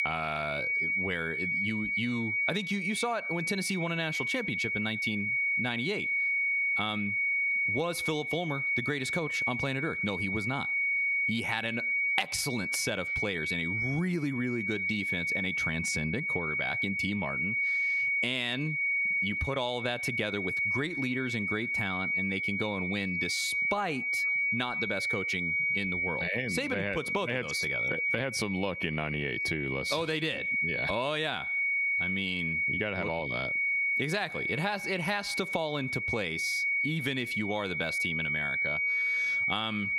where you you i think you you saw it when tennessee won a national championship in 1998 um was philip Fulmer the greatest coach on planet earth no he was not he had an excellent set of players and a really really good defense and a transcendent quarterback in t-martin and you put all of that together with great leaders and great talent and they can go and win despite not the best coaching in the world. And Saban had, puts both had, of those together. They had some luck in 98 too. Let's oh, they did. Yeah. Oh yeah. I mean you gotta have well, all that. Exactly. It has it has to fall into place, even if you are the best team in America. Um,